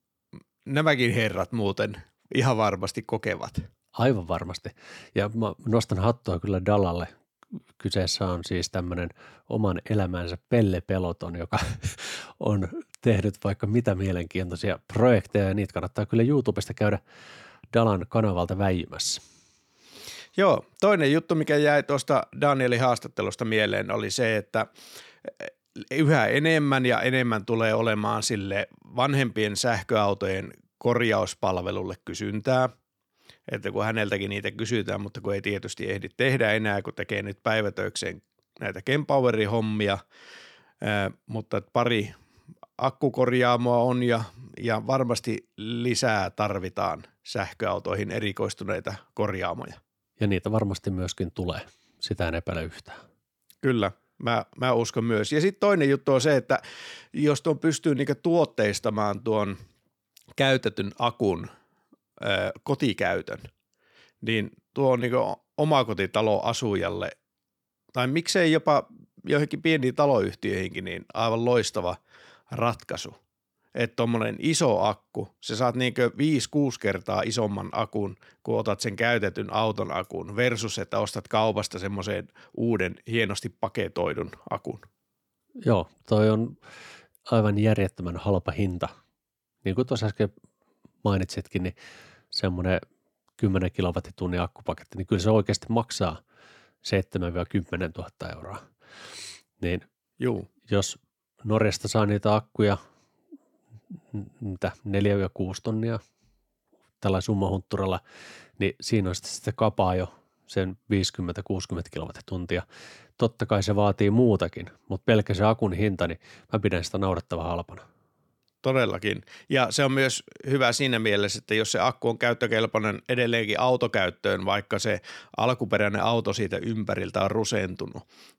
nämäkin herrat muuten ihan varmasti kokevat. Aivan varmasti. Ja mä nostan hattua kyllä Dalalle. Kyseessä on siis tämmöinen oman elämänsä Pelle Peloton, joka on tehnyt vaikka mitä mielenkiintoisia projekteja. Ja niitä kannattaa kyllä YouTubesta käydä Dalan kanavalta väijymässä. Joo, toinen juttu, mikä jäi tuosta Danielin haastattelusta mieleen, oli se, että Yhä enemmän ja enemmän tulee olemaan sille vanhempien sähköautojen korjauspalvelulle kysyntää, että kun häneltäkin niitä kysytään, mutta kun ei tietysti ehdi tehdä enää, kun tekee nyt päivätöikseen näitä kempoweri hommia, äh, mutta pari akkukorjaamoa on ja, ja varmasti lisää tarvitaan sähköautoihin erikoistuneita korjaamoja. Ja niitä varmasti myöskin tulee, sitä en epäile yhtään. Kyllä. Mä, mä uskon myös. Ja sitten toinen juttu on se, että jos tuon pystyy niinku tuotteistamaan tuon käytetyn akun ö, kotikäytön, niin tuo on niinku oma asujalle, tai miksei jopa joihinkin pieniin taloyhtiöihinkin, niin aivan loistava ratkaisu että tuommoinen iso akku, se saat niinkö 5-6 kertaa isomman akun, kun otat sen käytetyn auton akun versus, että ostat kaupasta semmoisen uuden hienosti paketoidun akun. Joo, toi on aivan järjettömän halpa hinta. Niin kuin tuossa äsken mainitsitkin, niin semmoinen 10 kWh akkupaketti, niin kyllä se oikeasti maksaa 7-10 000, 000 euroa. Niin Juu. jos Norjasta saa niitä akkuja mitä, 4 ja 6 tonnia tällä summahuntturalla, niin siinä on sitten se kapaa jo sen 50-60 kilowattituntia. Totta kai se vaatii muutakin, mutta pelkästään se akun hinta, niin mä pidän sitä naurettavan halpana. Todellakin. Ja se on myös hyvä siinä mielessä, että jos se akku on käyttökelpoinen edelleenkin autokäyttöön, vaikka se alkuperäinen auto siitä ympäriltä on rusentunut,